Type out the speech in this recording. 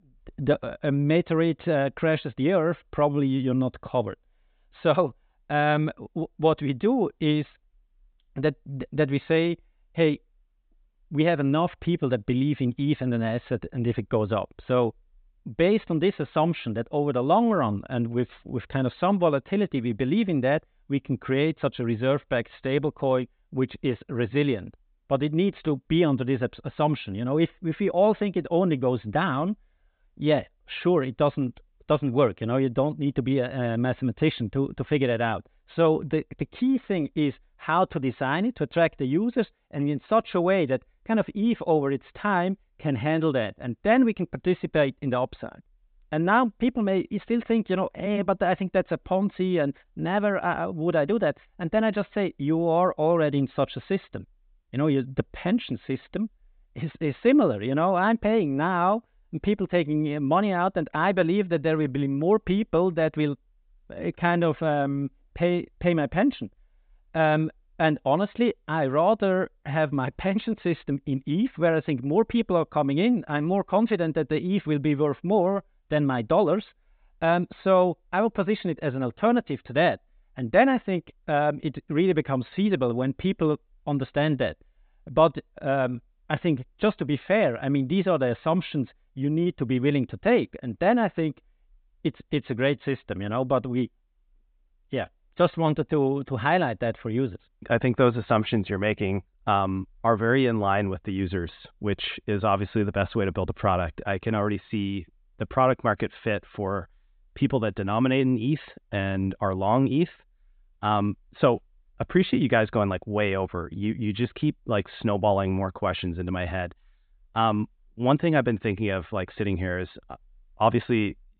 the, a meteorite uh, crashes the earth, probably you're not covered. so um, w- what we do is that, that we say, hey, we have enough people that believe in ETH and an asset and if it goes up. so based on this assumption that over the long run and with, with kind of some volatility, we believe in that we can create such a reserve-backed stable which is resilient but it needs to be under this assumption you know if, if we all think it only goes down yeah sure it doesn't doesn't work you know you don't need to be a, a mathematician to, to figure that out so the, the key thing is how to design it to attract the users and in such a way that kind of Eve over its time can handle that and then we can participate in the upside and now people may still think, you know, hey, but I think that's a Ponzi and never uh, would I do that. And then I just say, you are already in such a system. You know, you, the pension system is, is similar. You know, I'm paying now and people taking money out. And I believe that there will be more people that will kind of um, pay, pay my pension. Um, and honestly, I rather have my pension system in Eve, where I think more people are coming in. I'm more confident that the Eve will be worth more. Than my dollars, um, so I will position it as an alternative to that, and then I think um, it really becomes feasible when people understand that. But um, I think just to be fair, I mean these are the assumptions you need to be willing to take, and then I think it's it's a great system, you know. But we, yeah, just wanted to to highlight that for users. I think those assumptions you're making um, are very in line with the users, which is obviously the best way to build a product. I can already see the product market fit for people that denominate in eth and are long eth um, so appreciate you guys going like way over you you just keep like snowballing more questions into my head um, one thing i've been thinking of like sitting here is obviously